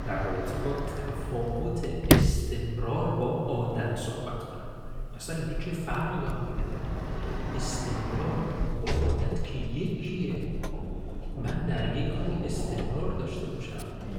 در رابطه با تفاوت استمرار با عادت صحبت کنم اصلا اینا چه فرقی با هم دیگه دارن استمرار با عادت که یکیه من در یک کاری استمرار داشته باشم